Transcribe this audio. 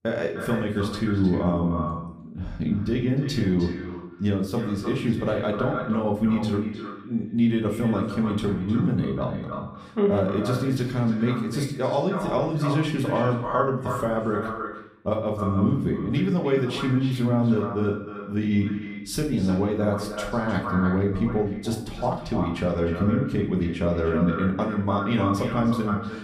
uh, filmmakers to um, dig into, you know, some of these issues. But I, I don't know if we need to needed a film like Kimmy to ruminate on them. Mm-hmm. Uh, it just needs to kind of make it. Just all of the, all of these issues are part of the fabric uh, of the movie, and even the way that she moves around the the. the City and the way that's tracked, and the way people just talk to each other and communicate with each other, and in under you know, and sometimes in